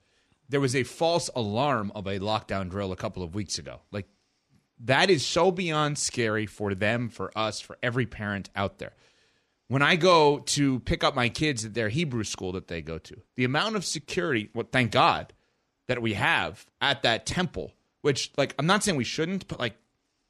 There was a false alarm of a lockdown drill a couple of weeks ago. Like, that is so beyond scary for them, for us, for every parent out there. When I go to pick up my kids at their Hebrew school that they go to, the amount of security, well, thank God, that we have at that temple, which, like, I'm not saying we shouldn't, but, like,